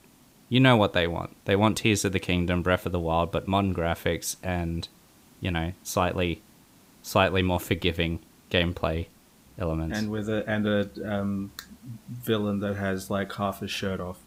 You know what they want. They want Tears of the Kingdom, Breath of the Wild, but modern graphics and you know, slightly, slightly more forgiving gameplay elements. And with a and a um, villain that has like half his shirt off.